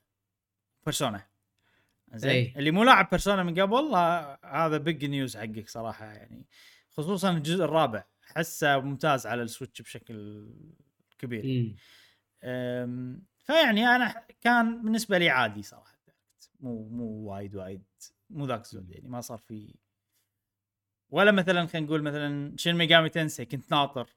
و بيرسونا اللي مو لاعب بيرسونا من قبل هذا ها... بيج نيوز حقك صراحه يعني خصوصا الجزء الرابع حس ممتاز على السويتش بشكل كبير أه فيعني انا كان بالنسبه لي عادي صراحه مو وعيد وعيد مو وايد وايد مو ذاك الزول يعني ما صار في ولا مثلا خلينا نقول مثلا شنو ميغامي تنسي كنت ناطر